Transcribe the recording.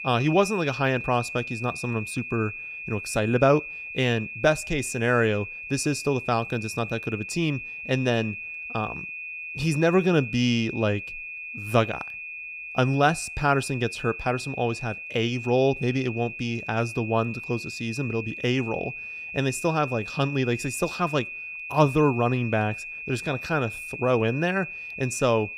Uh, he wasn't like a high end prospect. He's not someone I'm super, you know, excited about. And best case scenario, this is still the Falcons. It's not that good of a team. And then um, he's never going to be like the guy. Unless Patterson gets hurt, Patterson will always have a role. Maybe it won't be as the one to close the season, but it'll be a role. And they still have like Huntley, like they still have like other running backs. They're just going to kind of throw in there. And so